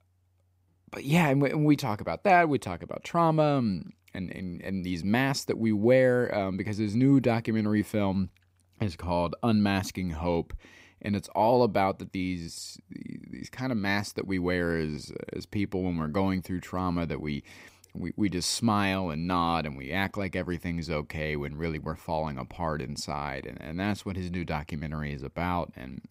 But yeah, and we, and we talk about that. We talk about trauma and and and these masks that we wear. Um, because this new documentary film is called Unmasking Hope and it's all about that these these kind of masks that we wear as as people when we're going through trauma that we we, we just smile and nod and we act like everything's okay when really we're falling apart inside. And, and that's what his new documentary is about. And